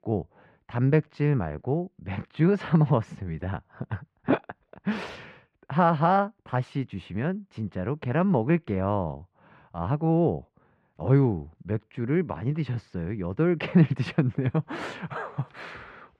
단백질 말고 맥주 사먹었습니다. 하하, 다시 주시면 진짜로 계란 먹을게요. 아, 하고 어유 맥주를 많이 드셨어요. 8캔을 드셨네요.